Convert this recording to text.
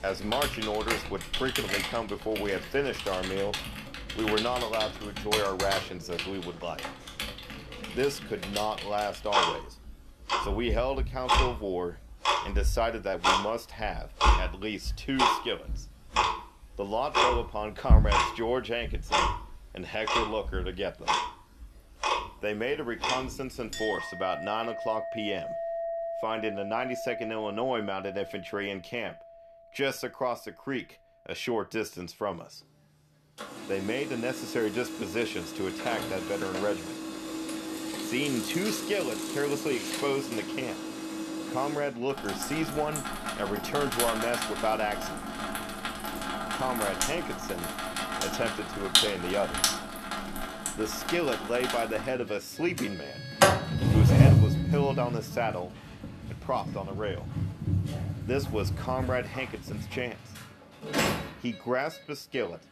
As marching orders would frequently come before we had finished our meal, we were not allowed to enjoy our rations as we would like. This could not last always, so we held a council of war and decided that we must have at least two skillets. The lot fell upon comrades George Hankinson and Hector Looker to get them. They made a reconnaissance in force about nine o'clock p m finding the ninety second Illinois mounted infantry in camp. Just across the creek, a short distance from us. They made the necessary dispositions to attack that veteran regiment. Seeing two skillets carelessly exposed in the camp, Comrade Looker seized one and returned to our mess without accident. Comrade Hankinson attempted to obtain the other. The skillet lay by the head of a sleeping man, whose head was pillowed on the saddle and propped on a rail. This was Comrade Hankinson's chance. He grasped the skillet,